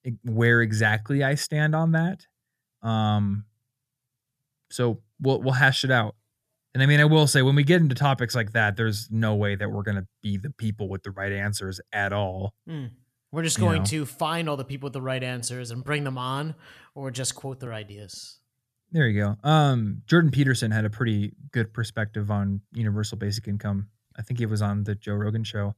where exactly I stand on that. Um, so we'll we'll hash it out. And I mean, I will say when we get into topics like that, there's no way that we're gonna be the people with the right answers at all. Mm. We're just going you know? to find all the people with the right answers and bring them on or just quote their ideas. There you go. Um, Jordan Peterson had a pretty good perspective on universal basic income. I think he was on the Joe Rogan show.